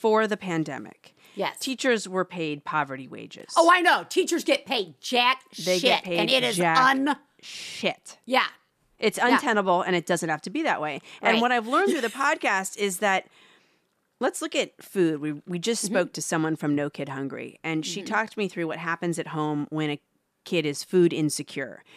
the pandemic Yes. Teachers were paid poverty wages. Oh, I know. Teachers get paid jack shit shit. And it jack is un shit. Yeah. It's yeah. untenable and it doesn't have to be that way. Right. And what I've learned through the podcast is that let's look at food. We we just mm-hmm. spoke to someone from No Kid Hungry, and she mm-hmm. talked me through what happens at home when a kid is food insecure.